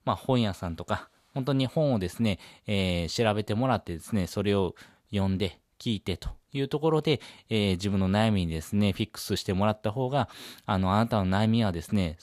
まあ、本屋さんとか、本当に本をですね、えー、調べてもらってですね、それを読んで、聞いてというところで、えー、自分の悩みにですね、フィックスしてもらった方が、あの、あなたの悩みはですね